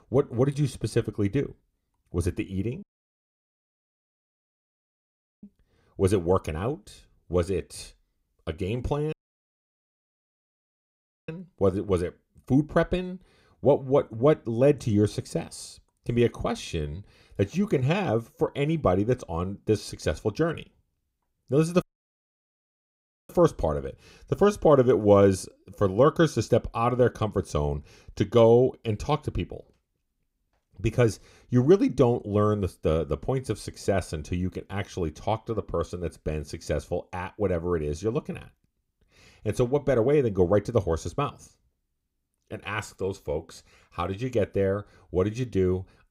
what what did you specifically do? Was it the eating? Was it working out? Was it a game plan? Was it was it food prepping? What what what led to your success?" Can be a question that you can have for anybody that's on this successful journey. Now, this is the first part of it. The first part of it was for lurkers to step out of their comfort zone to go and talk to people. Because you really don't learn the, the, the points of success until you can actually talk to the person that's been successful at whatever it is you're looking at. And so, what better way than go right to the horse's mouth and ask those folks how did you get there? What did you do?